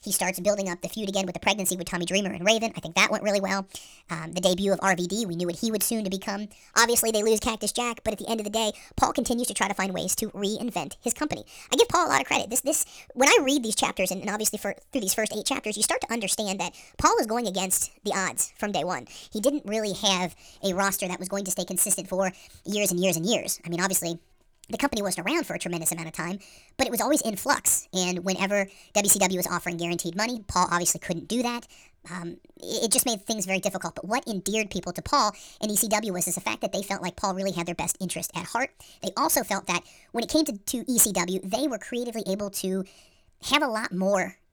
He starts building up the feud again with the pregnancy with Tommy Dreamer and Raven. I think that went really well. Um, the debut of RVD, we knew what he would soon to become. Obviously they lose Cactus Jack, but at the end of the day, Paul continues to try to find ways to reinvent his company. I give Paul a lot of credit. This this when I read these chapters and, and obviously for, through these first 8 chapters, you start to understand that Paul was going against the odds from day 1. He didn't really have a roster that was going to stay consistent for years and years and years. I mean, obviously the company wasn't around for a tremendous amount of time. But it was always in flux. And whenever WCW was offering guaranteed money, Paul obviously couldn't do that. Um, it, it just made things very difficult. But what endeared people to Paul and ECW was is the fact that they felt like Paul really had their best interest at heart. They also felt that when it came to, to ECW, they were creatively able to have a lot more